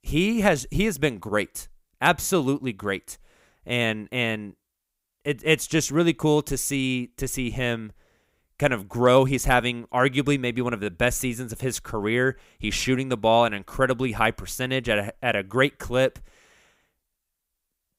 He has—he has been great absolutely great and and it, it's just really cool to see to see him kind of grow he's having arguably maybe one of the best seasons of his career he's shooting the ball an incredibly high percentage at a, at a great clip